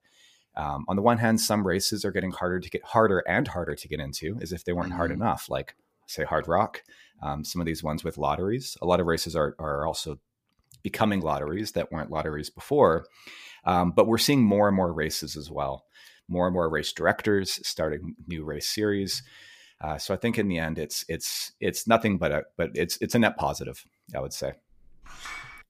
um, on the one hand some races are getting harder to get harder and harder to get into as if they weren't mm-hmm. hard enough like say hard rock um, some of these ones with lotteries a lot of races are are also Becoming lotteries that weren't lotteries before, um, but we're seeing more and more races as well, more and more race directors starting new race series. Uh, so I think in the end, it's it's it's nothing but a but it's it's a net positive, I would say.